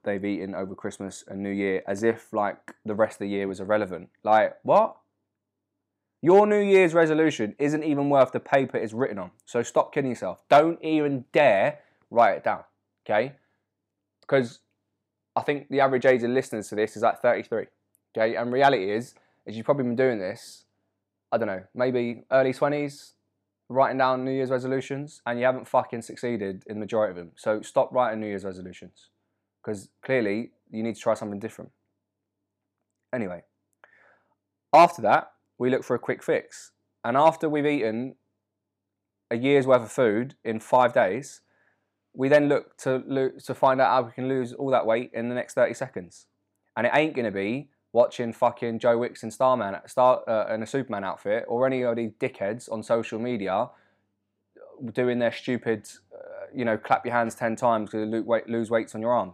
they've eaten over Christmas and New Year as if, like, the rest of the year was irrelevant. Like, what? Your New Year's resolution isn't even worth the paper it's written on. So stop kidding yourself. Don't even dare write it down, okay? Because I think the average age of listeners to this is like 33, okay? And reality is, is you've probably been doing this, I don't know, maybe early 20s. Writing down New Year's resolutions, and you haven't fucking succeeded in the majority of them. So stop writing New Year's resolutions because clearly you need to try something different. Anyway, after that, we look for a quick fix. And after we've eaten a year's worth of food in five days, we then look to, lo- to find out how we can lose all that weight in the next 30 seconds. And it ain't going to be Watching fucking Joe Wicks and Starman start uh, in a Superman outfit, or any of these dickheads on social media doing their stupid, uh, you know, clap your hands ten times to lose, weight, lose weights on your